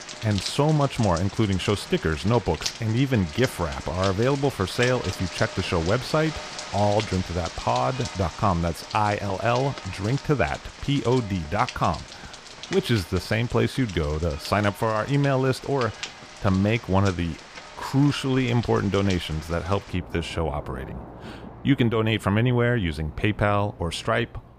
and so much more including show stickers notebooks and even gift wrap are available for sale if you check the show website all drink to that pod.com that's ill drink to that pod.com which is the same place you'd go to sign up for our email list or to make one of the crucially important donations that help keep this show operating you can donate from anywhere using paypal or stripe